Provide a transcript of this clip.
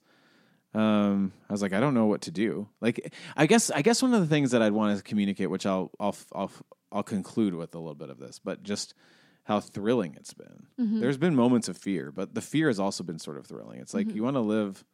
um, i was like i don't know what to do like i guess, I guess one of the things that i'd want to communicate which I'll, I'll, I'll, I'll conclude with a little bit of this but just how thrilling it's been mm-hmm. there's been moments of fear but the fear has also been sort of thrilling it's like mm-hmm. you want to live